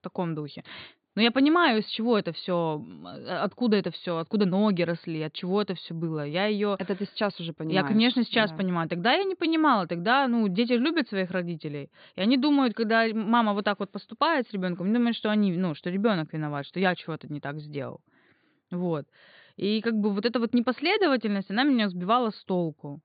таком духе. Но я понимаю, из чего это все, откуда это все, откуда ноги росли, от чего это все было. Я ее... Её... Это ты сейчас уже понимаешь? Я, конечно, сейчас да. понимаю. Тогда я не понимала, тогда, ну, дети любят своих родителей. И они думают, когда мама вот так вот поступает с ребенком, они думают, что они, ну, что ребенок виноват, что я чего-то не так сделал. Вот. И как бы вот эта вот непоследовательность, она меня сбивала с толку.